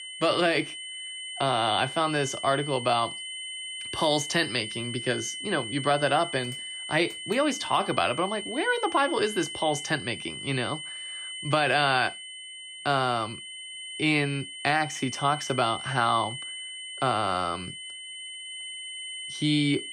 but like, uh, I found this article about Paul's tent making because you know you brought that up and I we always talk about it but I'm like where in the Bible is this Paul's tent making you know but uh um, in Acts he talks about how um, he